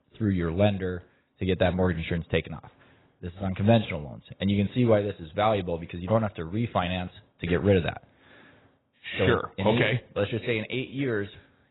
through your lender to get that mortgage insurance taken off. This is on conventional loans. And you can see why this is valuable because you don't have to refinance to get rid of that. Sure. So okay. Eight, let's just say in eight years,